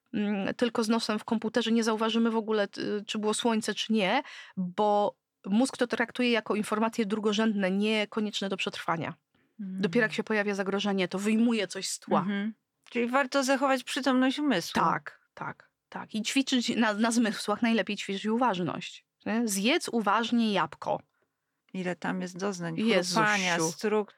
tylko z nosem w komputerze. Nie zauważymy w ogóle, czy było słońce, czy nie, bo mózg to traktuje jako informacje drugorzędne, niekonieczne do przetrwania. Dopiero jak się pojawia zagrożenie, to wyjmuje coś z tła. Czyli warto zachować przytomność umysłu. Tak, tak, tak. I ćwiczyć na, na zmysłach najlepiej ćwiczyć uważność. Zjedz uważnie jabłko ile tam jest doznań, chłopania,